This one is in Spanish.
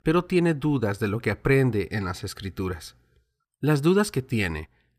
pero tiene dudas de lo que aprende en las escrituras. Las dudas que tiene